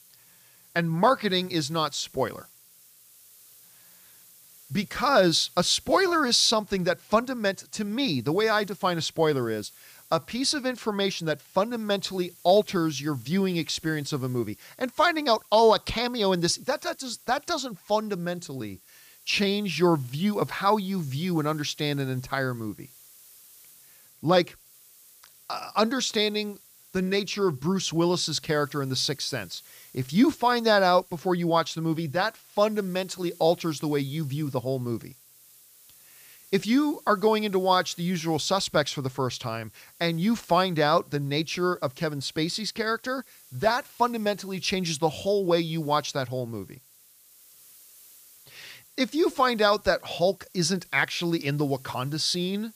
And marketing is not spoiler. Because a spoiler is something that, fundamental to me, the way I define a spoiler is, a piece of information that fundamentally alters your viewing experience of a movie. And finding out all oh, a cameo in this that, that does that doesn't fundamentally change your view of how you view and understand an entire movie. Like uh, understanding. The nature of Bruce Willis's character in the sixth sense. If you find that out before you watch the movie, that fundamentally alters the way you view the whole movie. If you are going in to watch the usual suspects for the first time and you find out the nature of Kevin Spacey's character, that fundamentally changes the whole way you watch that whole movie. If you find out that Hulk isn't actually in the Wakanda scene